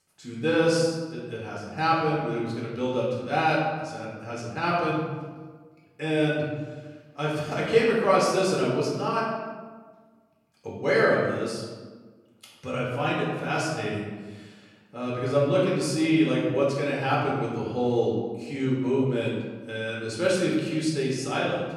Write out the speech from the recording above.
to this it, it hasn't happened it was going to build up to that had, it hasn't happened and i i came across this and i was not aware of this but i find it fascinating uh, because i'm looking to see like what's going to happen with the whole q movement and especially if q stays silent